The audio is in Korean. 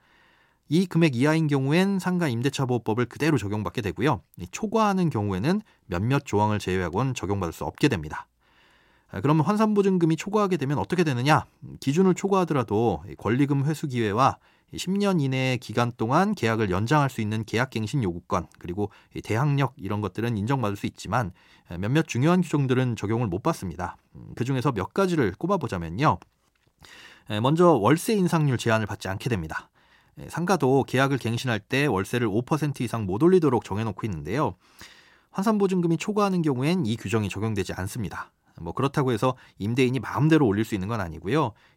이 금액 이하인 경우에는 상가 임대차 보호법을 그대로 적용받게 되고요. 초과하는 경우에는 몇몇 조항을 제외하고는 적용받을 수 없게 됩니다. 그러면 환산 보증금이 초과하게 되면 어떻게 되느냐? 기준을 초과하더라도 권리금 회수 기회와 10년 이내의 기간 동안 계약을 연장할 수 있는 계약 갱신 요구권 그리고 대항력 이런 것들은 인정받을 수 있지만 몇몇 중요한 규정들은 적용을 못 받습니다. 그 중에서 몇 가지를 꼽아보자면요. 먼저 월세 인상률 제한을 받지 않게 됩니다. 상가도 계약을 갱신할 때 월세를 5% 이상 못 올리도록 정해놓고 있는데요. 환산 보증금이 초과하는 경우엔 이 규정이 적용되지 않습니다. 뭐 그렇다고 해서 임대인이 마음대로 올릴 수 있는 건 아니고요.